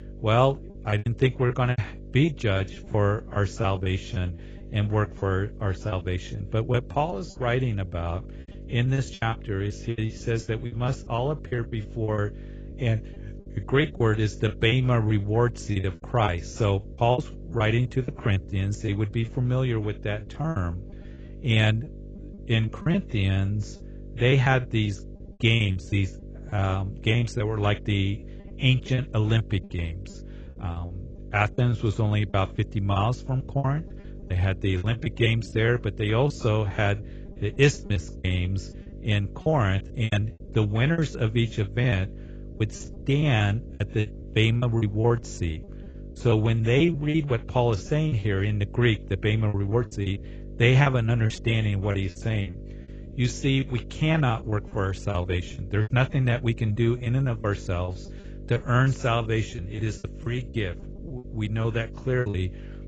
well, I didn't think we we're going to be judged for our salvation and work for our salvation. But what Paul is writing about in this chapter is he says that we must all appear before and the greek word is the bema reward seat of christ so paul's writing to the corinthians they would be familiar with that term and in corinthians they had these games these um, games that were like the ancient olympic games um, athens was only about 50 miles from corinth they had the olympic games there but they also had the isthmus games in corinth and the winners of each event would at the Bema reward seat. So when they read what Paul is saying here in the Greek, the Bema reward seat, they have an understanding of what he's saying. You see, we cannot work for our salvation. There's nothing that we can do in and of ourselves to earn salvation. It is a free gift. We know that clearly